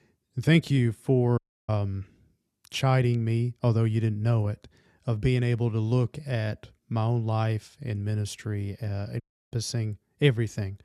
Thank you for um chiding me, although you didn't know it, of being able to look at my own life and ministry uh, encompassing everything